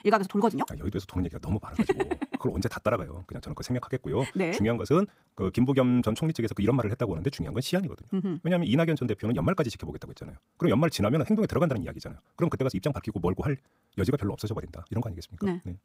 일각에서 돌거든요. 아, 여의도에서 도는 얘기가 너무 많아 가지고 그걸 언제 다 따라가요. 그냥 저는 그 생략하겠고요. 네. 중요한 것은 그 김부겸 전 총리 측에서 그 이런 말을 했다고 하는데 중요한 건 시안이거든요. 음흠. 왜냐하면 이낙연 전 대표는 연말까지 지켜보겠다고 했잖아요. 그럼 연말 지나면 행동에 들어간다는 이야기잖아요. 그럼 그때 가서 입장 밝히고 멀고 할 여지가 별로 없어져 버린다 이런 거 아니겠습니까? 네. 네.